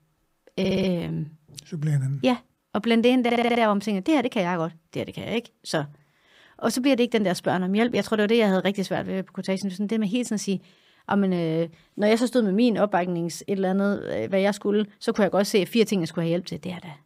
så blande Ja, og blande ind der, om det her, det kan jeg godt, det her, det kan jeg ikke. Så. Og så bliver det ikke den der spørg om hjælp. Jeg tror, det var det, jeg havde rigtig svært ved på kortagen. Det er med helt sådan at sige, at øh, når jeg så stod med min opbakning, et eller andet, øh, hvad jeg skulle, så kunne jeg godt se, at fire ting, jeg skulle have hjælp til, det er da